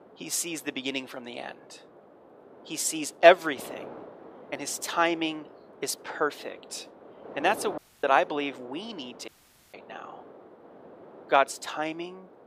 He sees the beginning from the end. He sees everything and his timing is perfect. And that's a word that I believe we need to right now. God's timing